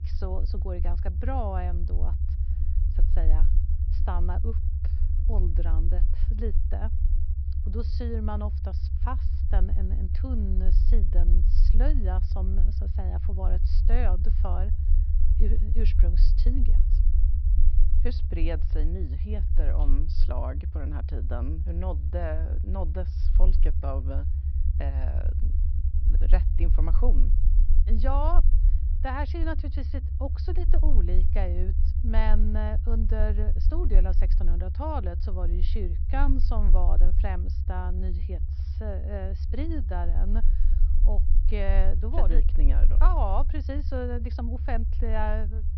så, så går det ganska bra ändå att, så att säga, stanna upp åldrandet lite. Och då syr man oftast fast en, en, en tunn sidenslöja som så att säga, får vara ett stöd för ur, ursprungstyget. Hur spred sig nyheter om slag på den här tiden? Hur nådde, nåddes folket av... Eh, rätt information. Ja, det här ser ju naturligtvis också lite olika ut. Men under stor del av 1600-talet så var det ju kyrkan som var den främsta nyhetsspridaren. Eh, eh, Predikningar? Var det, då. Ja, precis. Så liksom Offentliga